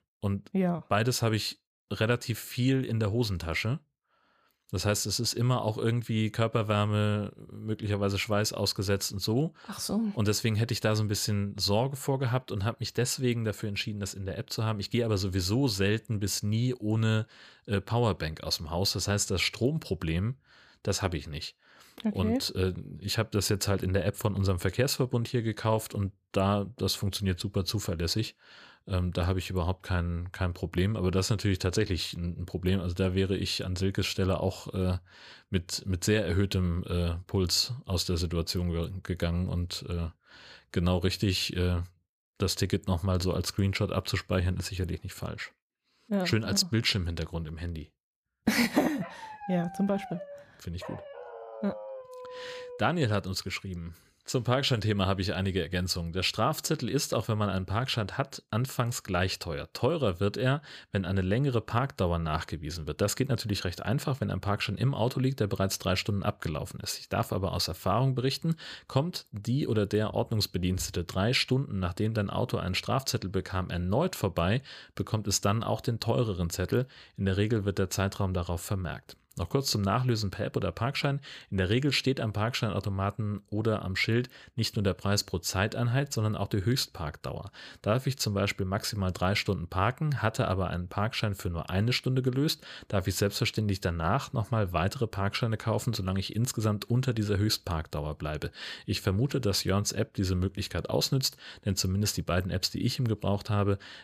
und ja. beides habe ich relativ viel in der Hosentasche, das heißt es ist immer auch irgendwie Körperwärme, möglicherweise Schweiß ausgesetzt und so, Ach so. und deswegen hätte ich da so ein bisschen Sorge vor gehabt und habe mich deswegen dafür entschieden, das in der App zu haben. Ich gehe aber sowieso selten bis nie ohne äh, Powerbank aus dem Haus, das heißt das Stromproblem, das habe ich nicht. Okay. Und äh, ich habe das jetzt halt in der App von unserem Verkehrsverbund hier gekauft und da, das funktioniert super zuverlässig. Ähm, da habe ich überhaupt kein, kein Problem. Aber das ist natürlich tatsächlich ein, ein Problem. Also da wäre ich an Silkes Stelle auch äh, mit, mit sehr erhöhtem äh, Puls aus der Situation ge- gegangen. Und äh, genau richtig, äh, das Ticket nochmal so als Screenshot abzuspeichern, ist sicherlich nicht falsch. Ja, Schön als ja. Bildschirmhintergrund im Handy. ja, zum Beispiel. Finde ich gut. Daniel hat uns geschrieben. Zum Parkscheinthema habe ich einige Ergänzungen. Der Strafzettel ist, auch wenn man einen Parkschein hat, anfangs gleich teuer. Teurer wird er, wenn eine längere Parkdauer nachgewiesen wird. Das geht natürlich recht einfach, wenn ein Parkschein im Auto liegt, der bereits drei Stunden abgelaufen ist. Ich darf aber aus Erfahrung berichten, kommt die oder der Ordnungsbedienstete drei Stunden, nachdem dein Auto einen Strafzettel bekam, erneut vorbei, bekommt es dann auch den teureren Zettel. In der Regel wird der Zeitraum darauf vermerkt. Noch kurz zum Nachlösen per App oder Parkschein. In der Regel steht am Parkscheinautomaten oder am Schild nicht nur der Preis pro Zeiteinheit, sondern auch die Höchstparkdauer. Darf ich zum Beispiel maximal drei Stunden parken, hatte aber einen Parkschein für nur eine Stunde gelöst, darf ich selbstverständlich danach nochmal weitere Parkscheine kaufen, solange ich insgesamt unter dieser Höchstparkdauer bleibe. Ich vermute, dass Jörns App diese Möglichkeit ausnützt, denn zumindest die beiden Apps, die ich ihm gebraucht habe,